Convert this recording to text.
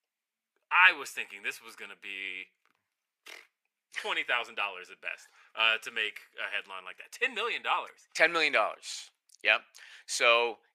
I was thinking this was going to be $20,000 at best uh, to make a headline like that. $10 million. $10 million. Yep. So